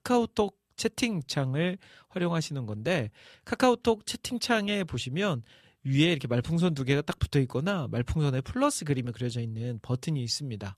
채팅창을 활용하시는건데 카카오톡 채팅창에 보시면 위에 이렇게 말풍선 두개가 딱 붙어있거나 말풍선에 플러스 그림이 그려져있는 버튼이 있습니다